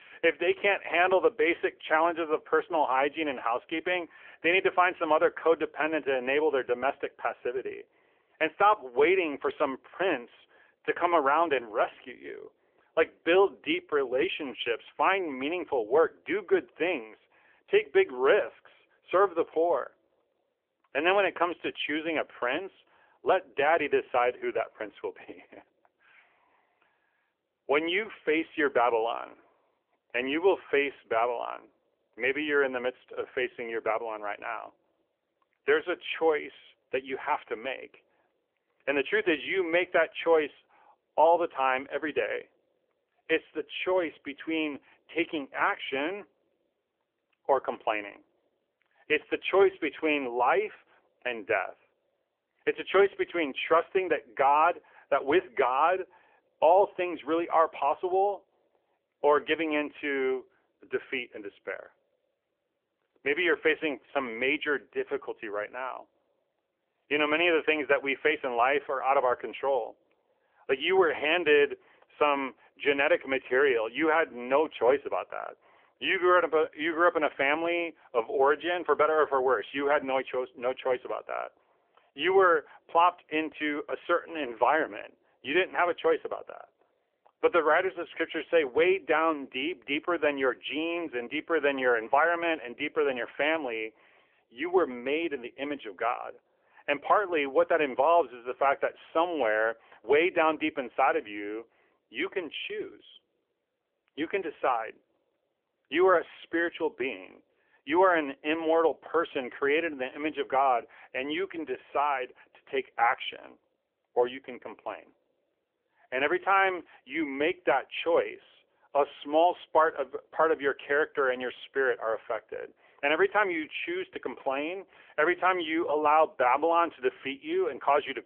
if they can't handle the basic challenges of personal hygiene and housekeeping, they need to find some other codependent to enable their domestic passivity. And stop waiting for some prince to come around and rescue you. Like build deep relationships, find meaningful work, do good things, take big risks, serve the poor. And then when it comes to choosing a prince, let daddy decide who that prince will be. When you face your Babylon, and you will face Babylon, maybe you're in the midst of facing your Babylon right now, there's a choice that you have to make. And the truth is, you make that choice all the time, every day. It's the choice between taking action or complaining. It's the choice between life and death. It's a choice between trusting that God, that with God, all things really are possible or giving into defeat and despair. Maybe you're facing some major difficulty right now. You know, many of the things that we face in life are out of our control. Like you were handed some genetic material. You had no choice about that. You grew up, you grew up in a family of origin for better or for worse. You had no choice no choice about that. You were plopped into a certain environment. You didn't have a choice about that. But the writers of scripture say, way down deep, deeper than your genes and deeper than your environment and deeper than your family, you were made in the image of God. And partly what that involves is the fact that somewhere, way down deep inside of you, you can choose. You can decide. You are a spiritual being, you are an immortal person created in the image of God, and you can decide to take action or you can complain. And every time you make that choice, a small part of, part of your character and your spirit are affected. And every time you choose to complain, every time you allow Babylon to defeat you and cause you to